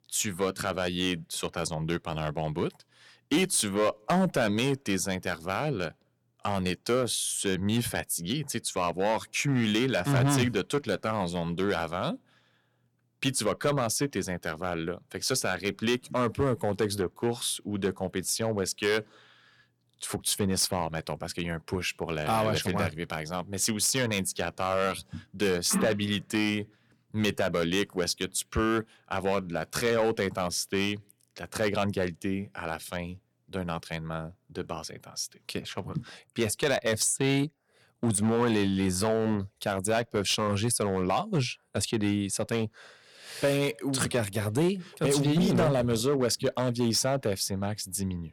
tu vas travailler sur ta zone 2 pendant un bon bout et tu vas entamer tes intervalles en état semi-fatigué. Tu, sais, tu vas avoir cumulé la mm-hmm. fatigue de tout le temps en zone 2 avant. Puis, tu vas commencer tes intervalles-là. Ça ça réplique un peu un contexte de course ou de compétition où est-ce que il faut que tu finisses fort, mettons, parce qu'il y a un push pour le ah ouais, fait d'arriver par exemple. Mais c'est aussi un indicateur de stabilité métabolique où est-ce que tu peux avoir de la très haute intensité, de la très grande qualité à la fin d'un entraînement de basse intensité. OK, je comprends. Puis, est-ce que la FC ou du moins les, les zones cardiaques peuvent changer selon l'âge? Est-ce qu'il y a des certains... Un truc à regarder. Oui, dans la mesure où est-ce qu'en vieillissant, ta FC Max